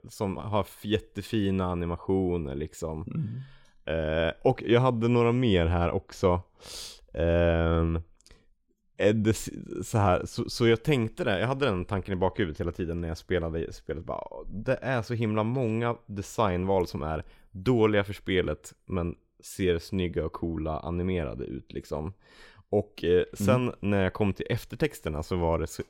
Som har jättefina animationer liksom. Mm. Eh, och jag hade några mer här också. Eh, så, här, så, så jag tänkte det, jag hade den tanken i bakhuvudet hela tiden när jag spelade spelet. Bara, det är så himla många designval som är dåliga för spelet men ser snygga och coola animerade ut liksom. Och eh, sen mm. när jag kom till eftertexterna så var det,